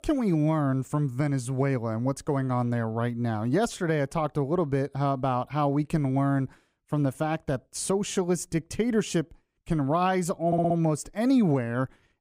can we learn from Venezuela and what's going on there right now? Yesterday, I talked a little bit about how we can learn from the fact that socialist dictatorship can rise almost anywhere.